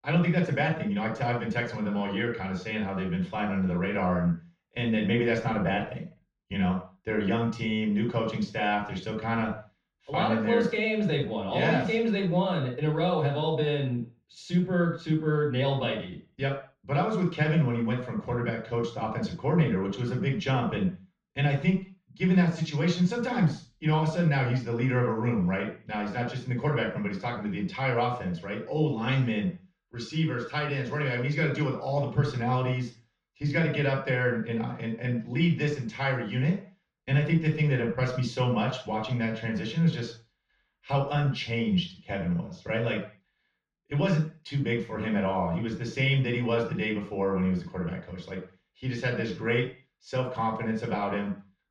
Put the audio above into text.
I don't think that's a bad thing. you know I've been texting with them all year kind of saying how they've been flying under the radar and and that maybe that's not a bad thing, you know. They're a young team, new coaching staff. They're still kind of a lot of in close their... games they've won. All yes. these games they've won in a row have all been super, super nail biting. Yep. But I was with Kevin when he went from quarterback coach to offensive coordinator, which was a big jump. And and I think given that situation, sometimes you know all of a sudden now he's the leader of a room. Right now he's not just in the quarterback room, but he's talking to the entire offense. Right. Oh, linemen, receivers, tight ends, running back. I mean, he's got to deal with all the personalities. He's got to get up there and and and lead this entire unit and i think the thing that impressed me so much watching that transition was just how unchanged kevin was right like it wasn't too big for him at all he was the same that he was the day before when he was the quarterback coach like he just had this great self-confidence about him